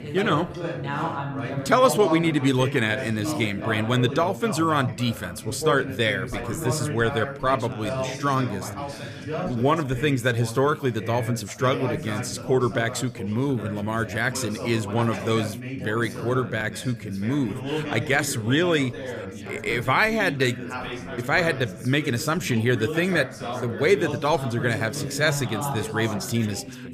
you know, tell us what we need to be looking at in this game, Brand. When the Dolphins are on defense, we'll start there because this is where they're probably the strongest. One of the things that historically the Dolphins have struggled against is quarterbacks who can move, and Lamar Jackson is one of those very quarterbacks who can move. I guess really If I had to, if I had to make an assumption here, the thing that the way that the Dolphins are going to have success against this Ravens team is